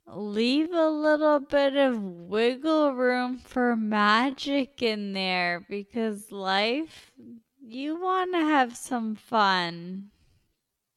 Leave a little bit of wiggle room for magic in there because life, you want to have some fun